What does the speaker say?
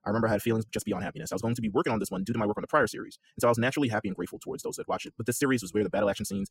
i remember i had feelings just beyond happiness i was going to be working on this one due to my work on the prior series and so i was naturally happy and grateful towards those that watched it but this series was where the battle action scenes